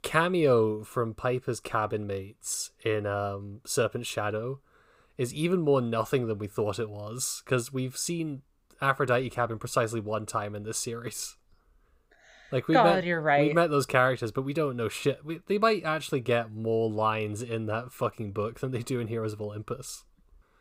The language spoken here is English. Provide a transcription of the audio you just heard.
cameo from piper's cabin mates in um serpent shadow is even more nothing than we thought it was because we've seen aphrodite cabin precisely one time in this series like we've God, met, you're right we met those characters but we don't know shit we, they might actually get more lines in that fucking book than they do in heroes of olympus